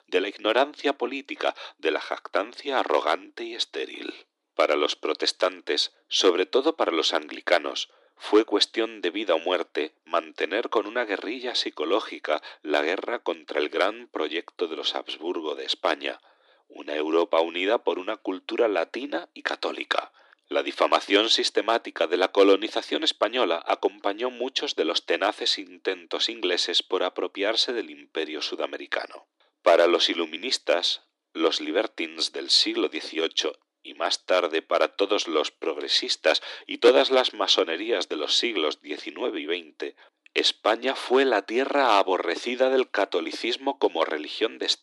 de la ignorancia política, de la jactancia arrogante y estéril. Para los protestantes, sobre todo para los anglicanos, fue cuestión de vida o muerte mantener con una guerrilla psicológica la guerra contra el gran proyecto de los Habsburgo de España, una Europa unida por una cultura latina y católica. La difamación sistemática de la colonización española acompañó muchos de los tenaces intentos ingleses por apropiarse del imperio sudamericano. Para los iluministas, los libertins del siglo XVIII y más tarde para todos los progresistas y todas las masonerías de los siglos XIX y XX, España fue la tierra aborrecida del catolicismo como religión de